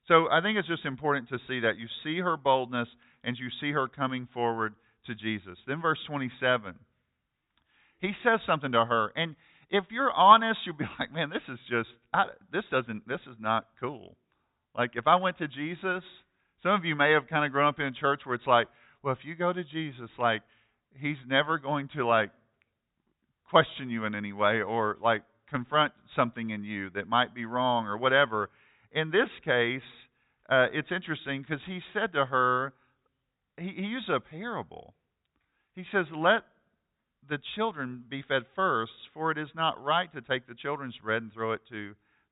So I think it's just important to see that. You see her boldness and you see her coming forward to Jesus. Then, verse 27, he says something to her. And if you're honest, you'll be like, man, this is just, I, this doesn't, this is not cool. Like, if I went to Jesus, some of you may have kind of grown up in a church where it's like, well, if you go to Jesus, like, he's never going to, like, question you in any way or like confront something in you that might be wrong or whatever in this case uh, it's interesting because he said to her he, he used a parable he says let the children be fed first for it is not right to take the children's bread and throw it to